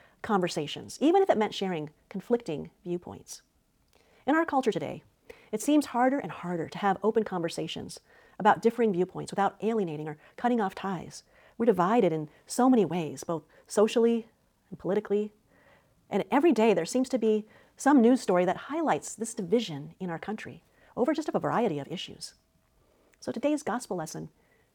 conversations, even if it meant sharing conflicting viewpoints. In our culture today, it seems harder and harder to have open conversations about differing viewpoints without alienating or. Cutting off ties. We're divided in so many ways, both socially and politically. And every day there seems to be some news story that highlights this division in our country over just of a variety of issues. So today's gospel lesson